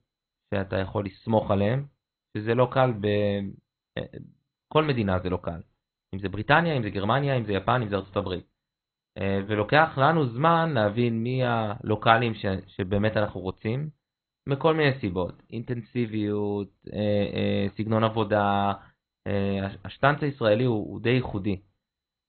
שאתה יכול לסמוך עליהם, שזה לא קל בכל מדינה זה לא קל, אם זה בריטניה, אם זה גרמניה, אם זה יפן, אם זה ארה״ב ולוקח לנו זמן להבין מי הלוקאלים שבאמת אנחנו רוצים מכל מיני סיבות, אינטנסיביות, סגנון עבודה Uh, השטנץ הישראלי הוא, הוא די ייחודי